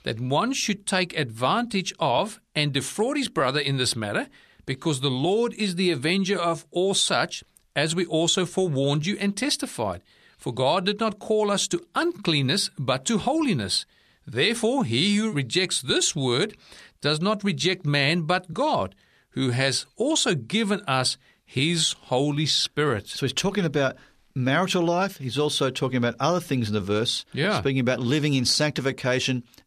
that one should take advantage of and defraud his brother in this matter, because the Lord is the avenger of all such, as we also forewarned you and testified. For God did not call us to uncleanness, but to holiness. Therefore, he who rejects this word does not reject man, but God, who has also given us his Holy Spirit. So he's talking about marital life he's also talking about other things in the verse yeah. speaking about living in sanctification